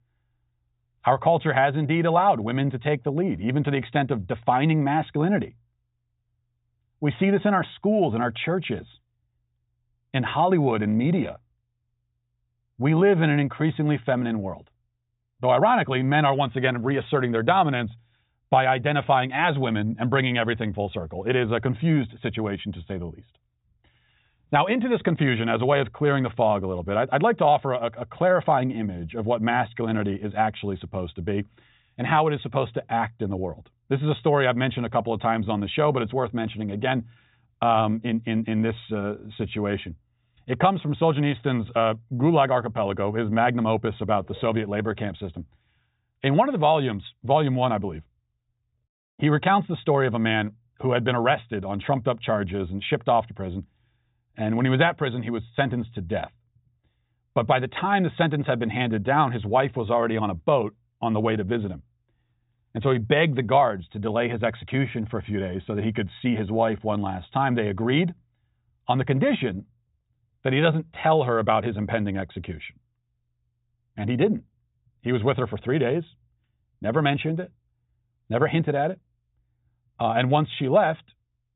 Our culture has indeed allowed women to take the lead, even to the extent of defining masculinity. We see this in our schools, in our churches, in Hollywood and media. We live in an increasingly feminine world, though ironically, men are once again reasserting their dominance by identifying as women and bringing everything full circle. It is a confused situation, to say the least. Now, into this confusion, as a way of clearing the fog a little bit, I'd like to offer a, a clarifying image of what masculinity is actually supposed to be and how it is supposed to act in the world. This is a story I've mentioned a couple of times on the show, but it's worth mentioning again um, in, in, in this uh, situation. It comes from Solzhenitsyn's uh, Gulag Archipelago, his magnum opus about the Soviet labor camp system. In one of the volumes, volume one, I believe, he recounts the story of a man who had been arrested on trumped up charges and shipped off to prison. And when he was at prison, he was sentenced to death. But by the time the sentence had been handed down, his wife was already on a boat on the way to visit him. And so he begged the guards to delay his execution for a few days so that he could see his wife one last time. They agreed on the condition that he doesn't tell her about his impending execution. And he didn't. He was with her for three days, never mentioned it, never hinted at it. Uh, and once she left,